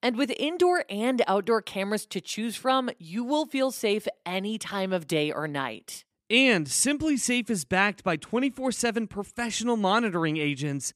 And with indoor and outdoor cameras to choose from, you will feel safe any time of day or night. And Simply Safe is backed by 24 7 professional monitoring agents